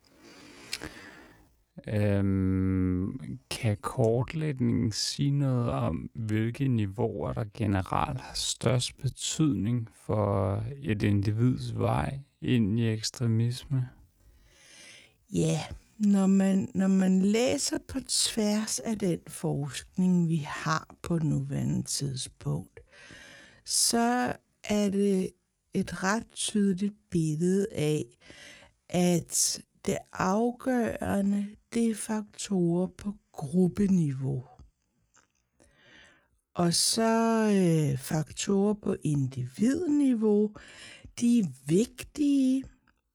kan kortlægningen sige noget om, hvilke niveauer, der generelt har størst betydning for et individs vej ind i ekstremisme? Ja, når man, når man læser på tværs af den forskning, vi har på nuværende tidspunkt, så er det et ret tydeligt billede af, at det afgørende, det er faktorer på gruppeniveau. Og så faktorer på individniveau, de er vigtige.